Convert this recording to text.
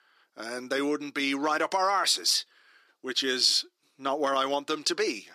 And they wouldn't be right up our arses, which is. Not where I want them to be.